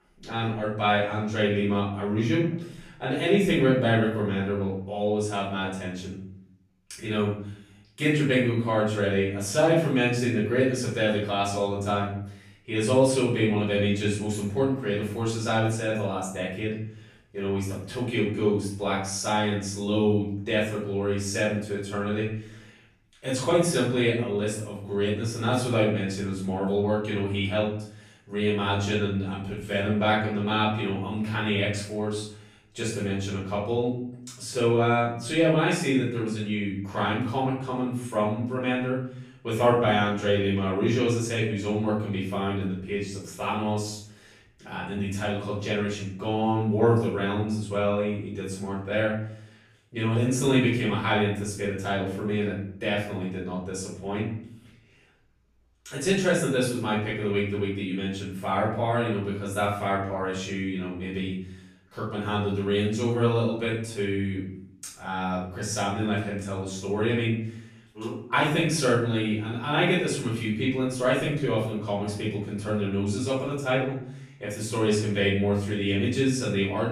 and art by Andre Lima Arujo. And anything written by Rick Remender will always have my attention, you know. Get your bingo cards ready. Aside from mentioning the greatness of Deadly Class all the time, he has also been one of Image's most important creative forces, I would say, of the last decade. You know, he's done Tokyo Ghost, Black Science, Low, Death or Glory, Seven to Eternity. It's quite simply a list of greatness, and that's without mentioning his Marvel work. You know, he helped reimagine and, and put Venom back on the map, you know, Uncanny X Force, just to mention a couple. So, uh so yeah, when I see that there was a new crime comic coming from Remender, with art by Andre Lima Roujo, as I say, whose own work can be found in the pages of Thanos and in the title called Generation Gone, War of the Realms as well, he, he did some art there. You know, it instantly became a highly anticipated title for me and it definitely did not disappoint. It's interesting that this was my pick of the week, the week that you mentioned Firepower, you know, because that Firepower issue, you know, maybe Kirkman handed the reins over a little bit to uh, Chris Sandley let him tell the story. I mean, mm. I think certainly, and, and I get this from a few people in store, I think too often in comics people can turn their noses up at a title if the story is conveyed more through the images and the art